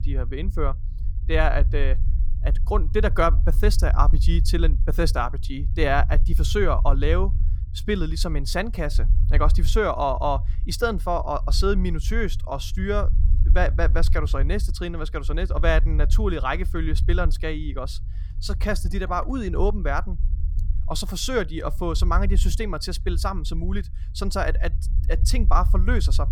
de her vil indføre. Det er, at, øh, at grund, det, der gør Bethesda RPG til en Bethesda RPG, det er, at de forsøger at lave spillet ligesom en sandkasse. Ikke? Også, de forsøger at, at, at, i stedet for at, at sidde minutiøst og styre, hvad, hvad, hvad, skal du så i næste trin, og hvad skal du så næste, og hvad er den naturlige rækkefølge, spilleren skal i, ikke også? så kaster de der bare ud i en åben verden, og så forsøger de at få så mange af de systemer til at spille sammen som muligt, sådan så at, at, at ting bare forløser sig